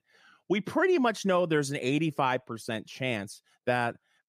we pretty much know there's an eighty five percent chance that